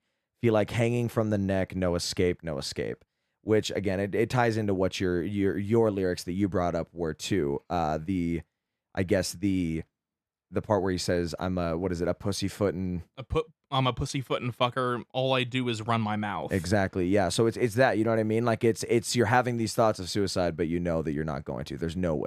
feel like hanging from the neck no escape no escape which again it, it ties into what your, your your lyrics that you brought up were too uh the i guess the the part where he says, "I'm a what is it? A pussy and... Pu- I'm a pussy and fucker. All I do is run my mouth. Exactly. Yeah. So it's it's that. You know what I mean? Like it's it's you're having these thoughts of suicide, but you know that you're not going to. There's no